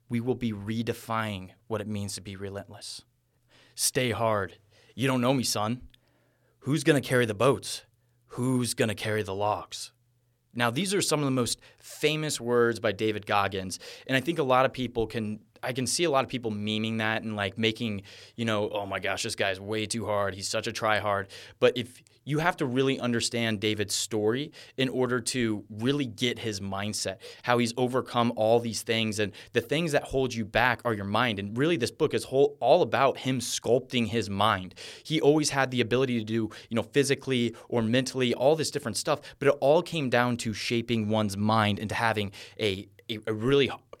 we will be redefining what it means to be relentless stay hard you don't know me son who's gonna carry the boats who's gonna carry the logs now these are some of the most famous words by David Goggins and I think a lot of people can I can see a lot of people memeing that and like making, you know, oh my gosh, this guy's way too hard, he's such a tryhard. But if you have to really understand David's story in order to really get his mindset, how he's overcome all these things. And the things that hold you back are your mind. And really, this book is whole all about him sculpting his mind. He always had the ability to do, you know, physically or mentally, all this different stuff, but it all came down to shaping one's mind and to having a, a really